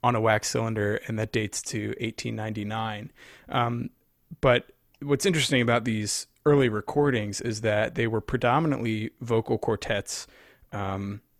on a wax cylinder, and that dates to 1899. Um, but what's interesting about these early recordings is that they were predominantly vocal quartets um,